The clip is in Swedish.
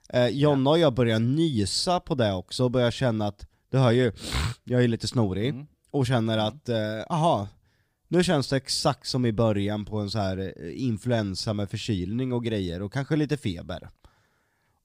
Jonna och jag börjar nysa på det också, och börjar känna att, du hör ju, jag är lite snorig, och känner att jaha nu känns det exakt som i början på en så här influensa med förkylning och grejer och kanske lite feber